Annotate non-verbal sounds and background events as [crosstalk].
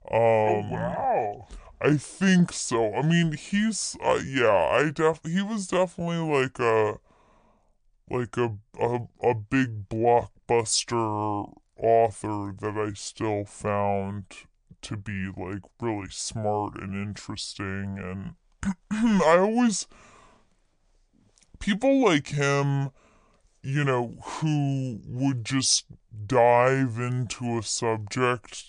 oh, wow! I think so. I mean, he's uh, yeah. I definitely he was definitely like a like a, a a big blockbuster author that I still found to be like really smart and interesting. And [clears throat] I always people like him you know who would just dive into a subject